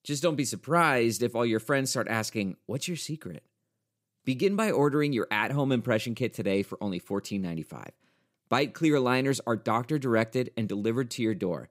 just don't be surprised if all your friends start asking what's your secret begin by ordering your at-home impression kit today for only $14.95 bite clear aligners are doctor directed and delivered to your door